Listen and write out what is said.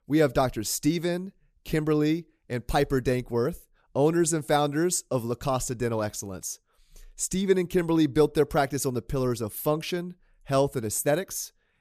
We have Dr. Stephen, Kimberly, and Piper Dankworth, owners and founders of LaCosta Dental Excellence. Stephen and Kimberly built their practice on the pillars of function, health, and aesthetics,